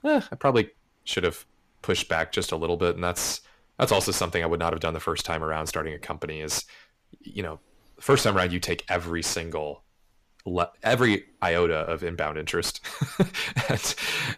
eh, I probably should have pushed back just a little bit. And that's that's also something I would not have done the first time around starting a company. Is you know, first time around you take every single every iota of inbound interest, and